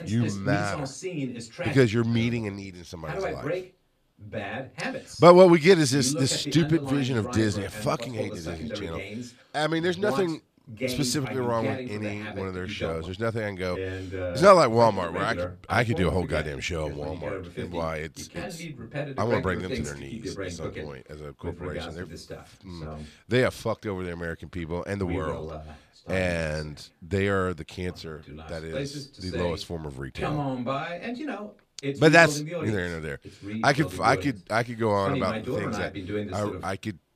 You matter because you're meeting a need in somebody's life. But what we get is this, this stupid vision of Disney. I fucking hate the Disney Channel. I mean, there's nothing specifically wrong with any one of their shows, there's nothing I can go. It's not like Walmart where I could I could do a whole goddamn show on Walmart and why it's it's I want to bring them to their knees at some point as a corporation they they have fucked over the American people and the world and they are the cancer that is the lowest form of retail. But that's neither here nor there. I could I could I could go on about the things that I I could